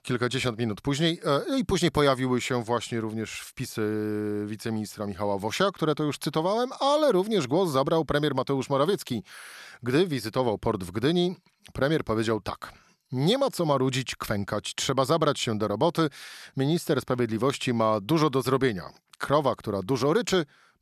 kilkadziesiąt minut później e, i później pojawiły się właśnie również wpisy wiceministra Michała Wosia, które to już cytowałem, ale również głos zabrał premier Mateusz Morawiecki. Gdy wizytował port w Gdyni, premier powiedział tak: "Nie ma co marudzić, kwękać. Trzeba zabrać się do roboty. Minister sprawiedliwości ma dużo do zrobienia. Krowa, która dużo ryczy,